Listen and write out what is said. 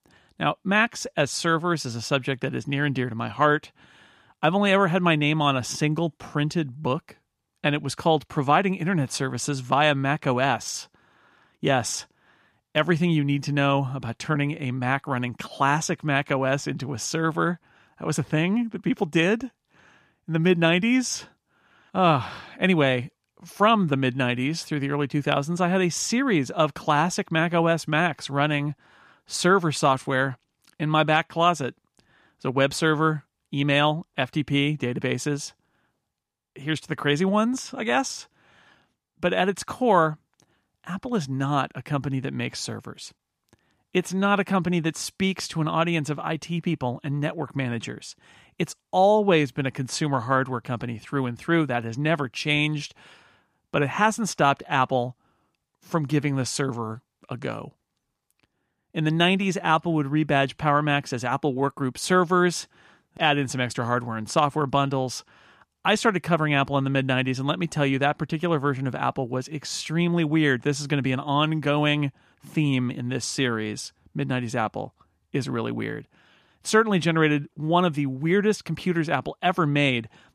Now, Macs as servers is a subject that is near and dear to my heart. I've only ever had my name on a single printed book, and it was called Providing Internet Services via Mac OS. Yes, everything you need to know about turning a Mac running classic Mac OS into a server. That was a thing that people did in the mid 90s. Uh, Anyway, from the mid 90s through the early 2000s, I had a series of classic Mac OS Macs running server software in my back closet. It's a web server. Email, FTP, databases. Here's to the crazy ones, I guess. But at its core, Apple is not a company that makes servers. It's not a company that speaks to an audience of IT people and network managers. It's always been a consumer hardware company through and through. That has never changed. But it hasn't stopped Apple from giving the server a go. In the 90s, Apple would rebadge PowerMax as Apple Workgroup Servers add in some extra hardware and software bundles i started covering apple in the mid-90s and let me tell you that particular version of apple was extremely weird this is going to be an ongoing theme in this series mid-90s apple is really weird it certainly generated one of the weirdest computers apple ever made